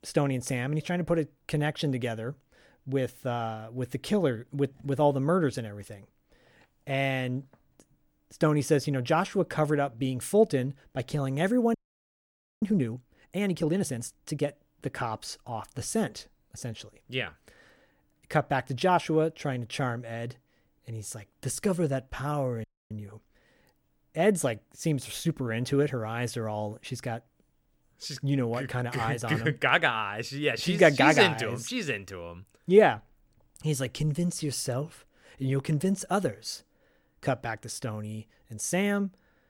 stony and sam and he's trying to put a connection together with, uh, with the killer with, with all the murders and everything and stony says you know joshua covered up being fulton by killing everyone who knew and he killed innocents to get the cops off the scent essentially yeah cut back to joshua trying to charm ed and he's like discover that power in you ed's like seems super into it her eyes are all she's got she's you know what g- kind of g- eyes on him. gaga eyes yeah she's, she's got gaga she's into eyes him. she's into him yeah he's like convince yourself and you'll convince others cut back to Stony and sam